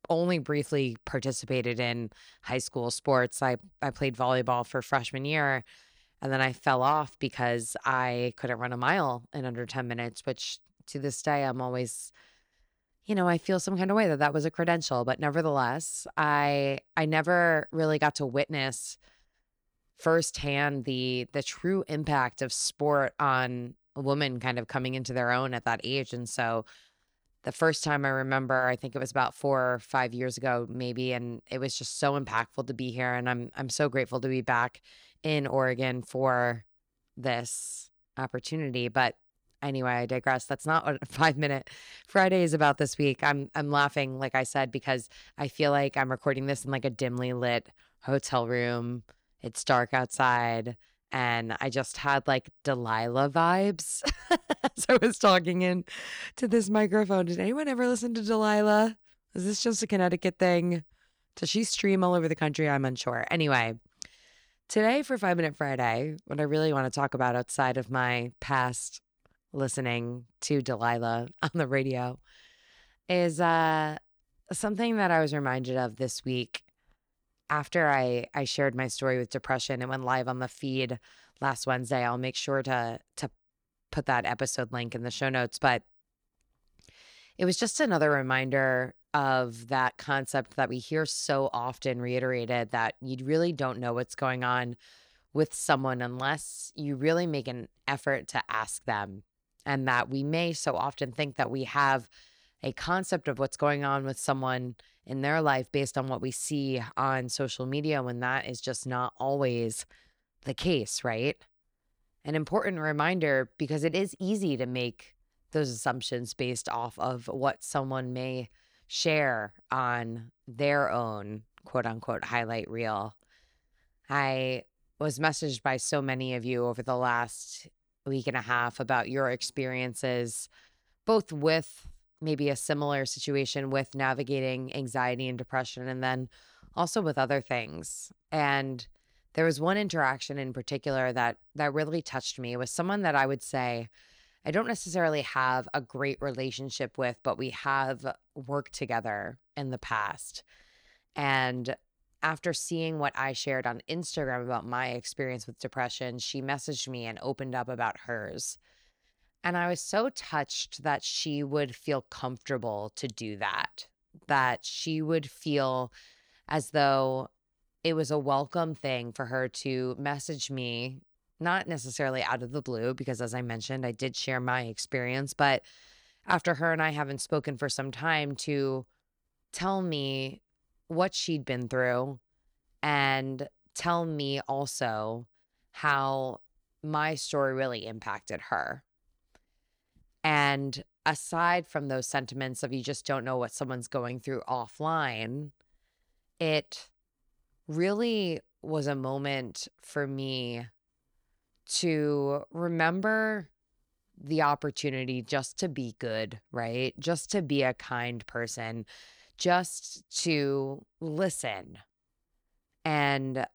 only briefly participated in high school sports. I, I played volleyball for freshman year and then i fell off because i couldn't run a mile in under 10 minutes which to this day i'm always you know i feel some kind of way that that was a credential but nevertheless i i never really got to witness firsthand the the true impact of sport on a woman kind of coming into their own at that age and so the first time I remember, I think it was about four or five years ago, maybe, and it was just so impactful to be here. and I'm I'm so grateful to be back in Oregon for this opportunity. But anyway, I digress. That's not what a five minute. Friday is about this week. I'm I'm laughing like I said, because I feel like I'm recording this in like a dimly lit hotel room. It's dark outside. And I just had like Delilah vibes as I was talking in to this microphone. Did anyone ever listen to Delilah? Is this just a Connecticut thing? Does she stream all over the country? I'm unsure. Anyway, today for Five Minute Friday, what I really want to talk about outside of my past listening to Delilah on the radio is uh, something that I was reminded of this week. After I I shared my story with depression, and went live on the feed last Wednesday. I'll make sure to to put that episode link in the show notes. But it was just another reminder of that concept that we hear so often reiterated that you really don't know what's going on with someone unless you really make an effort to ask them. And that we may so often think that we have a concept of what's going on with someone in their life based on what we see on social media when that is just not always the case, right? An important reminder because it is easy to make those assumptions based off of what someone may share on their own quote unquote highlight reel. I was messaged by so many of you over the last week and a half about your experiences both with. Maybe a similar situation with navigating anxiety and depression, and then also with other things. And there was one interaction in particular that that really touched me it was someone that I would say, "I don't necessarily have a great relationship with, but we have worked together in the past. And after seeing what I shared on Instagram about my experience with depression, she messaged me and opened up about hers. And I was so touched that she would feel comfortable to do that, that she would feel as though it was a welcome thing for her to message me, not necessarily out of the blue, because as I mentioned, I did share my experience, but after her and I haven't spoken for some time, to tell me what she'd been through and tell me also how my story really impacted her. And aside from those sentiments of you just don't know what someone's going through offline, it really was a moment for me to remember the opportunity just to be good, right? Just to be a kind person, just to listen. And